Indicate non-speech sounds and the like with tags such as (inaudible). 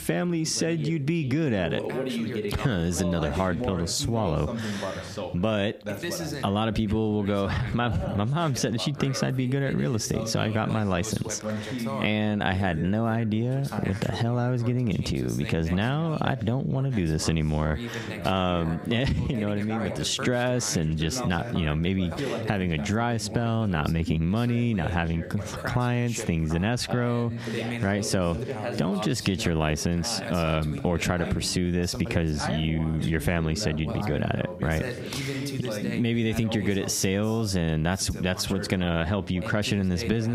family said you'd be good at it. (laughs) this is another hard pill to swallow. But a lot of people will go, my my mom said that she thinks I'd be good at real estate, so I got my license and i had no idea what the hell i was getting into because now i don't want to do this anymore um, you know what i mean with the stress and just not you know maybe having a dry spell not making money not having clients things in escrow right so don't just get your license um, or try to pursue this because you your family said you'd be good at it right Maybe they think you're good at sales, and that's that's what's gonna help you crush it in this